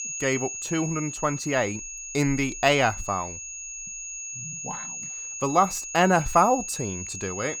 gave up 228 in the AFL. Wow. The last NFL team to do it